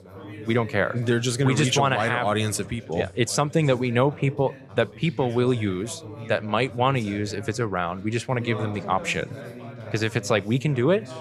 we don't care. They're just going to reach just a wide have audience it. of people. Yeah. It's something that we know people that people will use that might want to use if it's around. We just want to give them the option. Because if it's like we can do it,